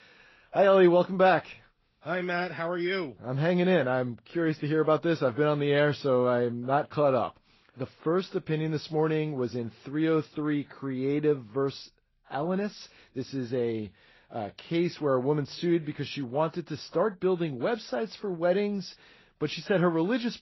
Hi, Ellie. Welcome back. Hi, Matt. How are you? I'm hanging in. I'm curious to hear about this. I've been on the air, so I'm not caught up. The first opinion this morning was in 303 Creative Verse Ellenis, this is a, a case where a woman sued because she wanted to start building websites for weddings, but she said her religious